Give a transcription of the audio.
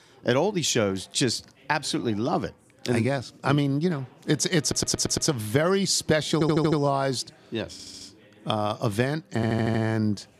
at all these shows just absolutely love it and I guess I mean you know it's it's a very specialized yes uh, event, and